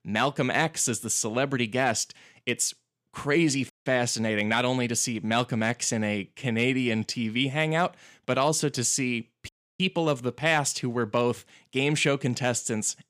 Malcolm X is the celebrity guest. It's crazy fascinating not only to see Malcolm X in a Canadian TV hangout, but also to see people of the past who were both game show contestants